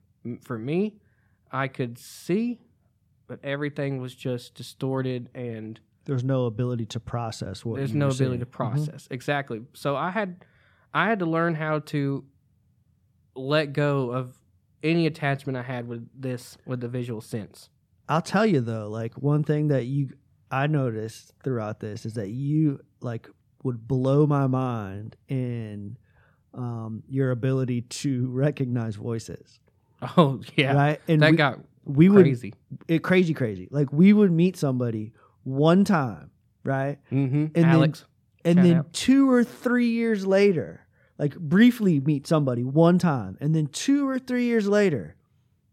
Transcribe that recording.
For me, I could see, but everything was just distorted and. There's no ability to process what. There's no ability to process mm-hmm. exactly. So I had, I had to learn how to let go of any attachment I had with this with the visual sense. I'll tell you though, like one thing that you I noticed throughout this is that you like would blow my mind in um, your ability to recognize voices. Oh yeah, right. And that we, got we crazy. would it crazy crazy like we would meet somebody. One time, right, mm-hmm. and Alex. then, and Shout then out. two or three years later, like briefly meet somebody one time, and then two or three years later,